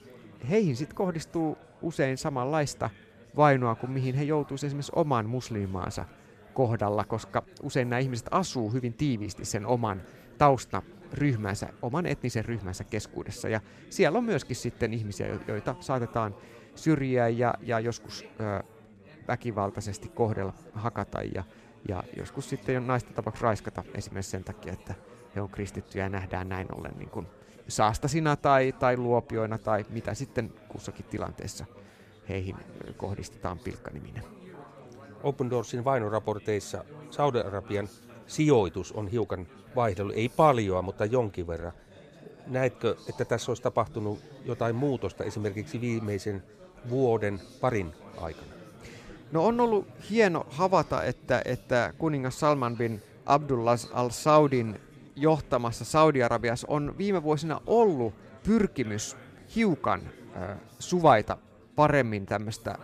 heihin sitten kohdistuu usein samanlaista vainoa kuin mihin he joutuisi esimerkiksi oman muslimaansa kohdalla, koska usein nämä ihmiset asuu hyvin tiiviisti sen oman taustan oman etnisen ryhmänsä keskuudessa. Ja siellä on myöskin sitten ihmisiä, joita saatetaan syrjiä ja, ja, joskus ö, väkivaltaisesti kohdella hakata ja, ja joskus sitten jo naisten tapauksessa raiskata esimerkiksi sen takia, että he on kristittyjä ja nähdään näin ollen niin saastasina tai, tai luopioina tai mitä sitten kussakin tilanteessa heihin kohdistetaan pilkkaniminen. Open Doorsin vainoraporteissa Saudi-Arabian sijoitus on hiukan Vaihdellu. Ei paljon, mutta jonkin verran. Näetkö, että tässä olisi tapahtunut jotain muutosta esimerkiksi viimeisen vuoden parin aikana? No on ollut hieno havata, että, että kuningas Salman bin Abdullah al-Saudin johtamassa Saudi-Arabiassa on viime vuosina ollut pyrkimys hiukan äh, suvaita paremmin tämmöistä